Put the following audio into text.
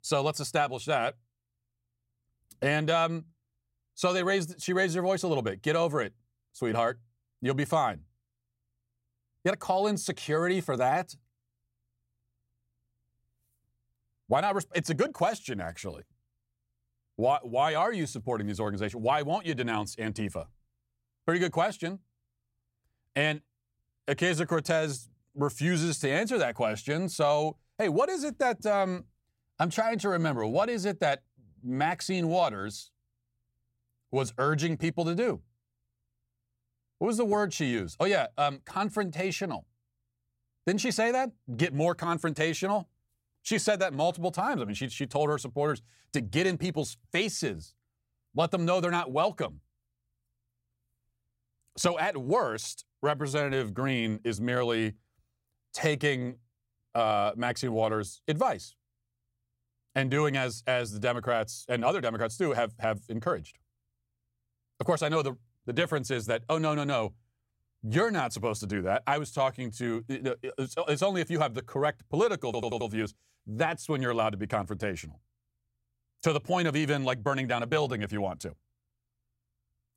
so let's establish that. And um, so they raised she raised her voice a little bit. get over it, sweetheart, you'll be fine. You got to call in security for that. Why not resp- it's a good question actually. Why, why are you supporting these organizations? Why won't you denounce Antifa? Pretty good question. And Akeza Cortez refuses to answer that question. So, hey, what is it that? Um, I'm trying to remember. What is it that Maxine Waters was urging people to do? What was the word she used? Oh, yeah, um, confrontational. Didn't she say that? Get more confrontational? She said that multiple times. I mean, she, she told her supporters to get in people's faces, let them know they're not welcome. So at worst, Representative Green is merely taking uh, Maxine Waters' advice and doing as as the Democrats and other Democrats do have have encouraged. Of course, I know the the difference is that oh no no no, you're not supposed to do that. I was talking to it's, it's only if you have the correct political views that's when you're allowed to be confrontational, to the point of even like burning down a building if you want to.